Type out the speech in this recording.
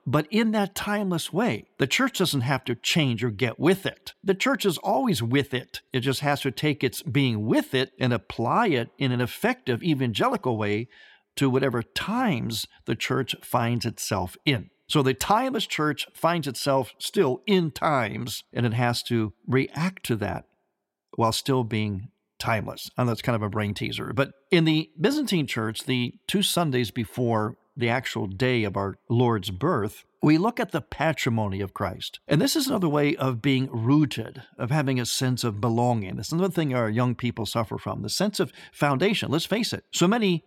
but in that timeless way. The church doesn't have to change or get with it. The church is always with it. It just has to take its being with it and apply it in an effective evangelical way to whatever times the church finds itself in. So, the timeless church finds itself still in times and it has to react to that while still being timeless. And that's kind of a brain teaser. But in the Byzantine church, the two Sundays before the actual day of our Lord's birth, we look at the patrimony of Christ. And this is another way of being rooted, of having a sense of belonging. It's another thing our young people suffer from the sense of foundation. Let's face it, so many